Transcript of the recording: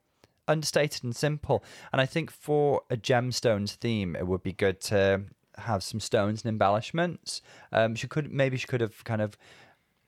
understated and simple. And I think for a gemstones theme, it would be good to have some stones and embellishments. Um, she could, maybe, she could have kind of